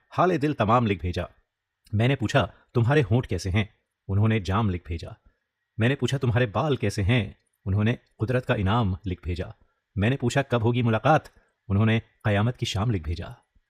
हाल दिल तमाम लिख भेजा मैंने पूछा तुम्हारे होठ कैसे हैं उन्होंने जाम लिख भेजा मैंने पूछा तुम्हारे बाल कैसे हैं उन्होंने कुदरत का इनाम लिख भेजा मैंने पूछा कब होगी मुलाकात उन्होंने क़यामत की शाम लिख भेजा